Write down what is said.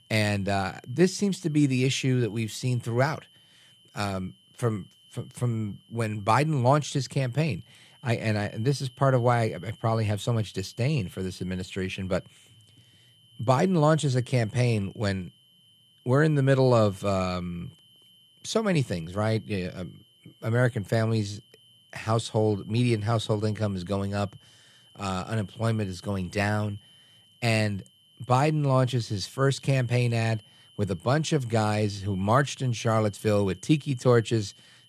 and uh, this seems to be the issue that we've seen throughout. Um, from, from from when Biden launched his campaign, I and I and this is part of why I, I probably have so much disdain for this administration. But Biden launches a campaign when we're in the middle of um, so many things, right? You know, American families household median household income is going up uh, unemployment is going down and biden launches his first campaign ad with a bunch of guys who marched in charlottesville with tiki torches